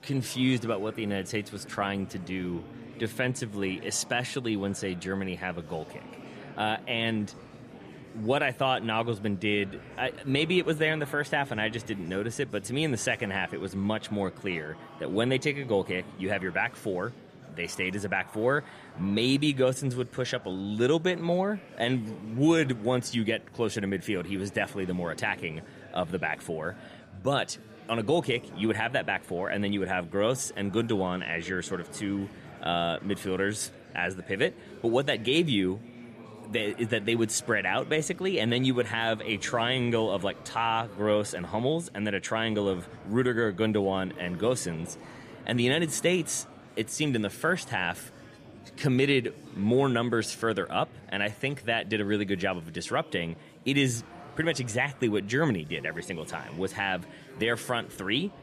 confused about what the United States was trying to do defensively, especially when, say, Germany have a goal kick. Uh, and what I thought Nagelsmann did, I, maybe it was there in the first half and I just didn't notice it. But to me in the second half, it was much more clear that when they take a goal kick, you have your back four. They stayed as a back four. Maybe Gosens would push up a little bit more, and would once you get closer to midfield. He was definitely the more attacking of the back four. But on a goal kick, you would have that back four, and then you would have Gross and Gundawan as your sort of two uh, midfielders as the pivot. But what that gave you is that they would spread out basically, and then you would have a triangle of like Ta Gross and Hummels, and then a triangle of Rüdiger Gundogan and Gosens, and the United States it seemed in the first half committed more numbers further up and i think that did a really good job of disrupting it is pretty much exactly what germany did every single time was have their front 3